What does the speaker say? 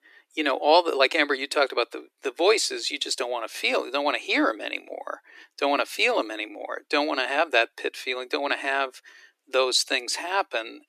you know all the like Amber you talked about the, the voices you just don't want to feel you don't want to hear them anymore don't want to feel them anymore don't want to have that pit feeling don't want to have those things happen